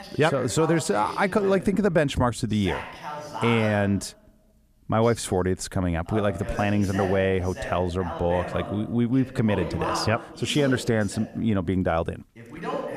Yep. So, so there's I, I like think of the benchmarks of the year, and my wife's fortieth is coming up. We like the planning's underway, hotels are booked. Like we have we, committed to this. Yep. So she understands you know being dialed in.